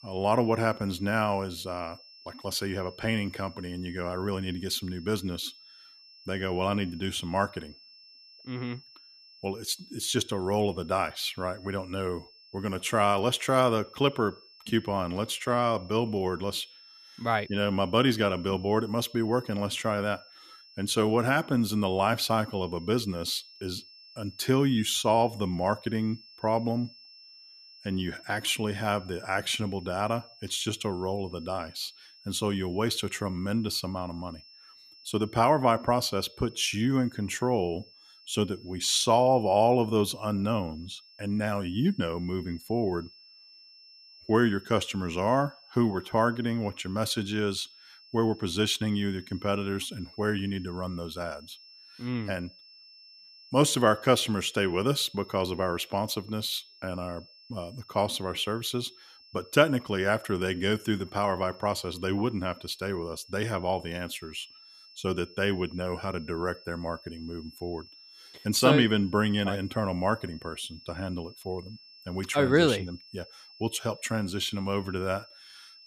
a lot of what happens now is, uh, like let's say you have a painting company and you go, I really need to get some new business. They go, well, I need to do some marketing. Mm-hmm. Well, it's, it's just a roll of the dice, right? We don't know. We're going to try, let's try the Clipper coupon. Let's try a billboard. Let's, right. you know, my buddy's got a billboard. It must be working. Let's try that. And so what happens in the life cycle of a business is until you solve the marketing problem, and you actually have the actionable data. It's just a roll of the dice. And so you'll waste a tremendous amount of money. So the power of process puts you in control so that we solve all of those unknowns. And now, you know, moving forward where your customers are, who we're targeting, what your message is, where we're positioning you, your competitors and where you need to run those ads. Mm. And most of our customers stay with us because of our responsiveness and our uh, the cost of our services but technically after they go through the power of i process they wouldn't have to stay with us they have all the answers so that they would know how to direct their marketing moving forward and some so, even bring in I- an internal marketing person to handle it for them and we try oh, really? yeah we'll help transition them over to that